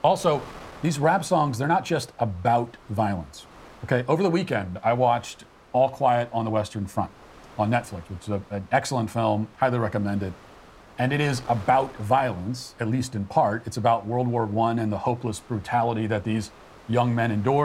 Also, these rap songs, they're not just about violence. Okay, over the weekend, I watched All Quiet on the Western Front on Netflix, which is a, an excellent film, highly recommended. And it is about violence, at least in part. It's about World War I and the hopeless brutality that these young men